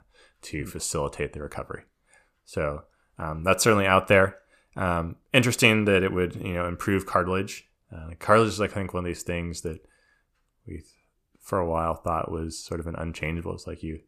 to mm-hmm. facilitate the recovery. So um, that's certainly out there. Um, interesting that it would you know improve cartilage. Uh, cartilage is, like, I think, one of these things that we, for a while, thought was sort of an unchangeable. It's like you